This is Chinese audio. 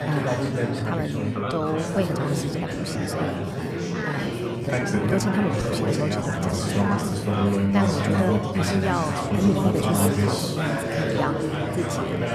呃他们都会很长的时间在补习，所以呃等我都会趁他们补习的时候，其实就把家事做完了。但我觉得还是要很努力的去思考，怎么样子可以让自己